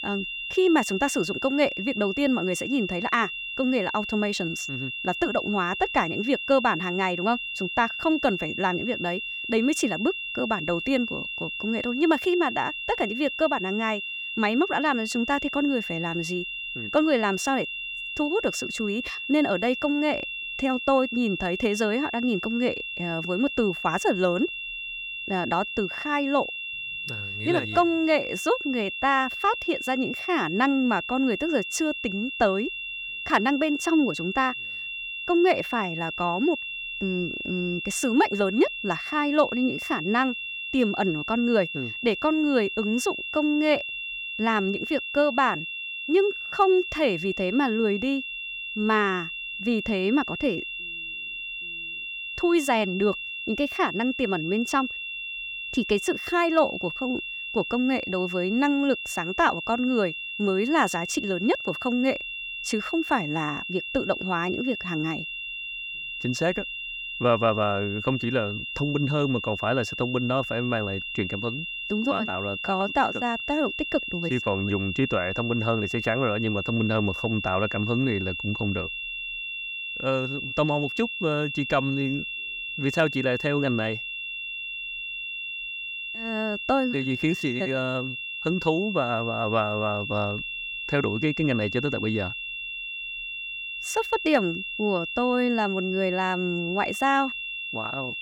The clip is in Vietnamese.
khi mà chúng ta sử dụng công nghệ, việc đầu tiên mọi người sẽ nhìn thấy là à, công nghệ là automations, uh-huh. là tự động hóa tất cả những việc cơ bản hàng ngày đúng không? Chúng ta không cần phải làm những việc đấy, đấy mới chỉ là bước cơ bản đầu tiên của của công nghệ thôi. Nhưng mà khi mà đã tất cả những việc cơ bản hàng ngày, máy móc đã làm cho chúng ta thì con người phải làm gì? Con người làm sao để thu hút được sự chú ý? Nên ở đây công nghệ, theo tôi nhìn thấy thế giới họ đang nhìn công nghệ với một từ khóa rất lớn, đó từ khai lộ. À, nghĩa là, là công nghệ giúp người ta phát hiện ra những khả năng mà con người tức giờ chưa tính tới khả năng bên trong của chúng ta công nghệ phải là có một um, um, cái sứ mệnh lớn nhất là khai lộ đến những khả năng tiềm ẩn của con người ừ. để con người ứng dụng công nghệ làm những việc cơ bản nhưng không thể vì thế mà lười đi mà vì thế mà có thể thui rèn được những cái khả năng tiềm ẩn bên trong thì cái sự khai lộ của không của công nghệ đối với năng lực sáng tạo của con người mới là giá trị lớn nhất của công nghệ chứ không phải là việc tự động hóa những việc hàng ngày chính xác đó. và và và không chỉ là thông minh hơn mà còn phải là sự thông minh đó phải mang lại truyền cảm hứng Đúng rồi. Tạo ra tạo... có tạo ra tác động tích cực đối với khi còn dùng trí tuệ thông minh hơn thì sẽ trắng rồi nhưng mà thông minh hơn mà không tạo ra cảm hứng thì là cũng không được ờ, tò mò một chút chị cầm thì... vì sao chị lại theo ngành này Uh, tôi... điều gì khiến chị uh, hứng thú và, và và và và theo đuổi cái, cái ngành này cho tới tận bây giờ? xuất phát điểm của tôi là một người làm ngoại giao, wow.